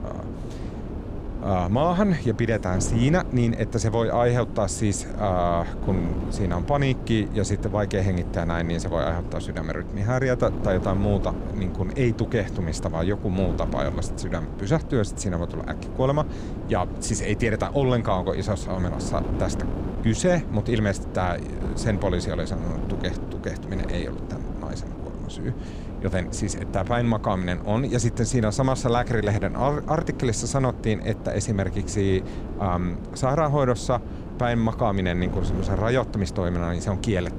äh maahan ja pidetään siinä, niin että se voi aiheuttaa siis, kun siinä on paniikki ja sitten vaikea hengittää näin, niin se voi aiheuttaa sydämen rytmihäiriötä tai jotain muuta, niin kuin ei tukehtumista, vaan joku muu tapa, jolla sitten sydämen pysähtyy ja sit siinä voi tulla äkki kuolema. Ja siis ei tiedetä ollenkaan, onko isossa omenassa tästä Kyse, mutta ilmeisesti tämä, sen poliisi oli sanonut, että tuke, tukehtuminen ei ollut tämän naisen kuoleman syy, joten siis, että tämä on, ja sitten siinä samassa lääkärilehden artikkelissa sanottiin, että esimerkiksi ähm, sairaanhoidossa päin makaaminen niin kuin semmoisen rajoittamistoiminnan, niin se on